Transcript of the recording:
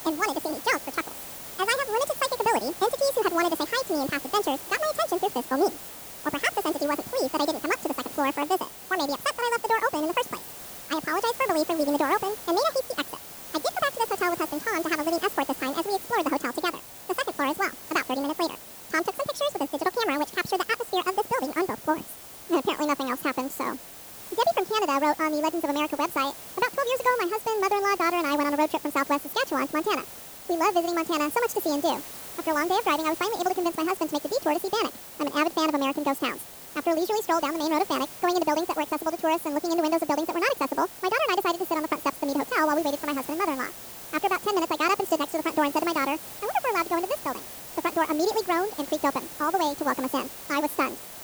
and wanted to see me jump for chuckles. As I have limited psychic ability, entities who had wanted to say hi to me in past adventures got my attention through physical means. Or perhaps this entity wasn't pleased that I didn't come up to the second floor for a visit, or maybe upset that I left the door open in the first place. I apologized verbally for leaving the door open and made a hasty exit. I did go back to this hotel with husband Tom to have a living escort this time as we explored the hotel together, the second floor as well, about 30 minutes later. Tom took some pictures with his digital camera, which captured the atmosphere of this building on both floors. And apparently nothing else happened, so. Debbie from Canada wrote on the Legends of America website About 12 years ago, my husband, mother in law, daughter, and I went on a road trip from southwest Saskatchewan to Montana. We love visiting Montana, so much to see and do. After a long day of driving, I was finally able to convince my husband to make the detour to see Bannock. I'm an avid fan of American ghost towns. After a leisurely stroll down the main road of Bannock, going into buildings that were accessible to tourists and looking into windows of buildings that were not accessible, my daughter and I decided to sit on the front steps of the Mead Hotel while we waited for my husband and mother in law. After about 10 minutes, I got up and stood next to the front door and said to my daughter, I wonder if we're allowed to go into this building. The front door immediately groaned and creaked open all the way to welcome us in. I was stunned.